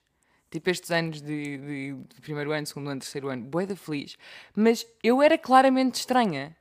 Tipo estes anos de, de, de primeiro ano, segundo ano, terceiro ano, bué da feliz Mas eu era claramente estranha